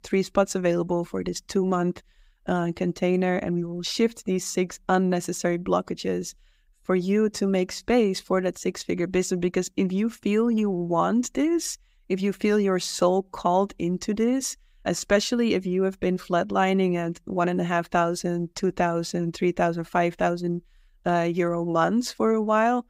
three spots available for this two month uh, container, and we will shift these six unnecessary blockages for you to make space for that six figure business. Because if you feel you want this, if you feel your soul called into this, Especially if you have been floodlining at one and a half thousand, two thousand, three thousand, five thousand uh, euro months for a while,